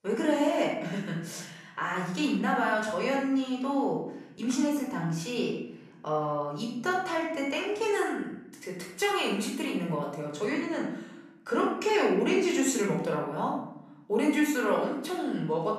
왜 그래? 아 이게 있나봐요. 저희 언니도 임신했을 당시 어 입덧할 때 땡기는 그 특정의 음식들이 있는 것 같아요. 저희 언니는 그렇게 오렌지 주스를 먹더라고요. 오렌지 주스를 엄청